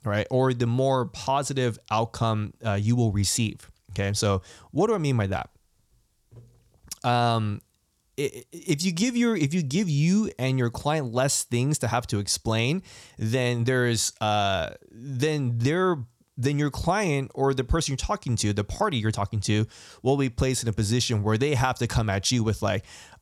right or the more positive outcome uh, you will receive okay so what do i mean by that um if you give your if you give you and your client less things to have to explain then there's uh then they're then your client or the person you're talking to, the party you're talking to will be placed in a position where they have to come at you with like,